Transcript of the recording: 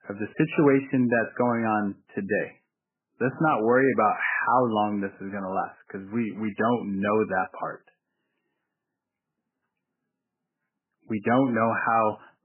of the situation that's going on today. Let's not worry about how long this is going to last because we we don't know that part. We don't know how